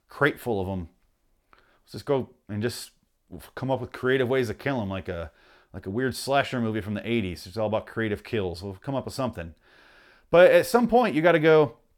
crate full of them. Let's just go and just come up with creative ways to kill them, like a like a weird slasher movie from the '80s. It's all about creative kills. We'll come up with something. But at some point, you got to go.